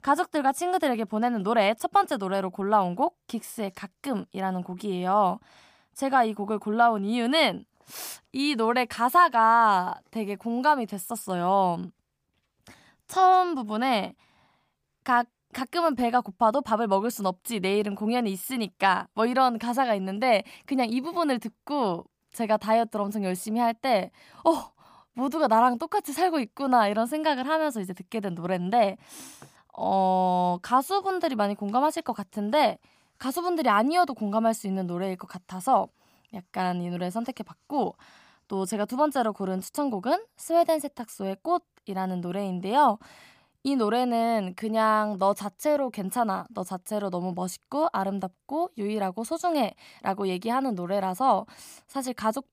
가족들과 친구들에게 보내는 노래 첫 번째 노래로 골라온 곡 긱스의 가끔이라는 곡이에요. 제가 이 곡을 골라온 이유는 이 노래 가사가 되게 공감이 됐었어요. 처음 부분에 각 가- 가끔은 배가 고파도 밥을 먹을 순 없지 내일은 공연이 있으니까 뭐 이런 가사가 있는데 그냥 이 부분을 듣고 제가 다이어트를 엄청 열심히 할때어 모두가 나랑 똑같이 살고 있구나 이런 생각을 하면서 이제 듣게 된 노래인데 어 가수분들이 많이 공감하실 것 같은데 가수분들이 아니어도 공감할 수 있는 노래일 것 같아서 약간 이 노래를 선택해봤고 또 제가 두 번째로 고른 추천곡은 스웨덴 세탁소의 꽃이라는 노래인데요. 이 노래는 그냥 너 자체로 괜찮아, 너 자체로 너무 멋있고 아름답고 유일하고 소중해라고 얘기하는 노래라서 사실